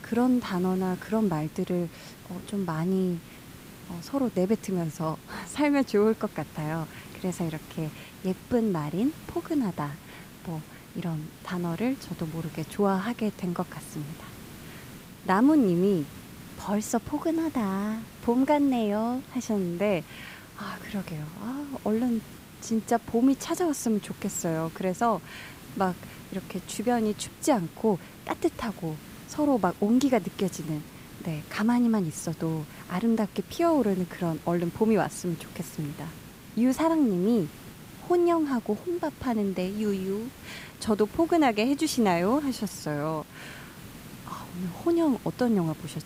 그런 단어나 그런 말들을 어좀 많이 어 서로 내뱉으면서 살면 좋을 것 같아요. 그래서 이렇게 예쁜 말인 포근하다. 뭐 이런 단어를 저도 모르게 좋아하게 된것 같습니다. 나무님이 벌써 포근하다 봄 같네요 하셨는데 아 그러게요 아 얼른 진짜 봄이 찾아왔으면 좋겠어요. 그래서 막 이렇게 주변이 춥지 않고 따뜻하고 서로 막 온기가 느껴지는 네 가만히만 있어도 아름답게 피어오르는 그런 얼른 봄이 왔으면 좋겠습니다. 유사랑님이 혼영하고 혼밥하는데, 유유. 저도 포근하게 해주시나요? 하셨어요. 아, 오늘 혼영 어떤 영화